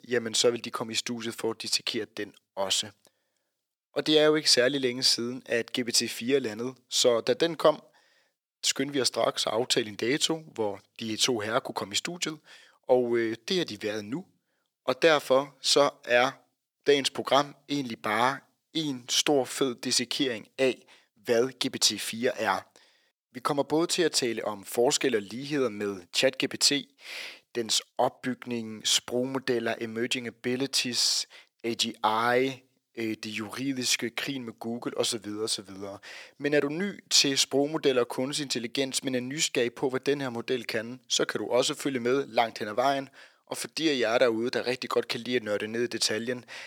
jamen så ville de komme i studiet for at diskutere den også. Og det er jo ikke særlig længe siden, at GPT-4 landede. Så da den kom, skyndte vi os straks at aftale en dato, hvor de to herrer kunne komme i studiet. Og det har de været nu. Og derfor så er dagens program egentlig bare en stor fed dissekering af, hvad GPT-4 er. Vi kommer både til at tale om forskelle og ligheder med ChatGPT, dens opbygning, sprogmodeller, emerging abilities, AGI, det juridiske krig med Google osv. osv. Men er du ny til sprogmodeller og kunstig intelligens, men er nysgerrig på, hvad den her model kan, så kan du også følge med langt hen ad vejen. Og fordi jeg er derude, der rigtig godt kan lide at nørde ned i detaljen,